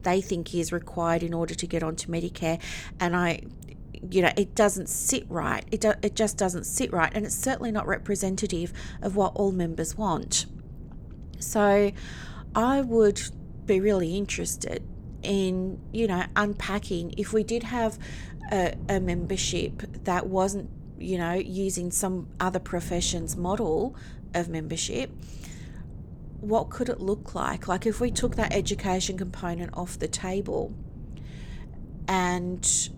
they think is required in order to get onto Medicare. And I – you know, it doesn't sit right. It do, it just doesn't sit right, and it's certainly not representative of what all members want. So, I would be really interested in you know unpacking if we did have a, a membership that wasn't you know using some other profession's model of membership. What could it look like? Like if we took that education component off the table and.